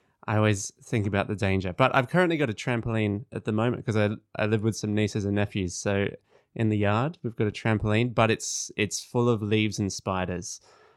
I always think about the danger. But I've currently got a trampoline at the moment because I, I live with some nieces and nephews so in the yard we've got a trampoline but it's it's full of leaves and spiders.